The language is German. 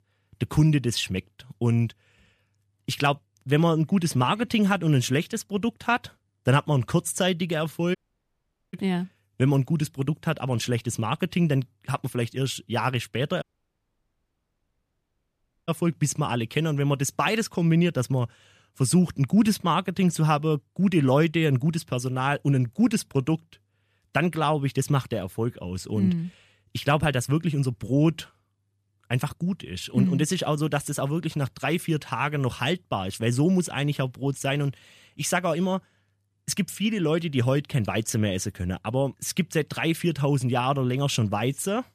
der Kunde das schmeckt. Und ich glaube, wenn man ein gutes Marketing hat und ein schlechtes Produkt hat, dann hat man einen kurzzeitigen Erfolg. Ja. Wenn man ein gutes Produkt hat, aber ein schlechtes Marketing, dann hat man vielleicht erst Jahre später Erfolg, bis man alle kennen. Und wenn man das beides kombiniert, dass man versucht, ein gutes Marketing zu haben, gute Leute, ein gutes Personal und ein gutes Produkt, dann glaube ich, das macht der Erfolg aus. Und mhm. Ich glaube halt, dass wirklich unser Brot einfach gut ist. Und es mhm. und ist auch so, dass das auch wirklich nach drei, vier Tagen noch haltbar ist. Weil so muss eigentlich auch Brot sein. Und ich sage auch immer, es gibt viele Leute, die heute kein Weizen mehr essen können. Aber es gibt seit drei, viertausend Jahren oder länger schon Weizen.